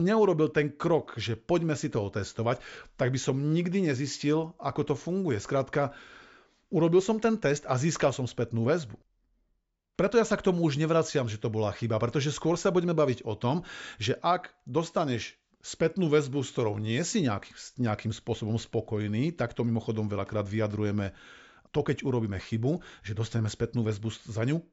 neurobil ten krok, že poďme si to otestovať, tak by som nikdy nezistil, ako to funguje. zkrátka. urobil som ten test a získal som spätnú väzbu. Preto ja sa k tomu už nevraciam, že to bola chyba, pretože skôr sa budeme baviť o tom, že ak dostaneš spätnú väzbu, s ktorou nie si nejaký, nejakým spôsobom spokojný, tak to mimochodom veľakrát vyjadrujeme, to keď urobíme chybu, že dostaneme spätnú väzbu za ňu,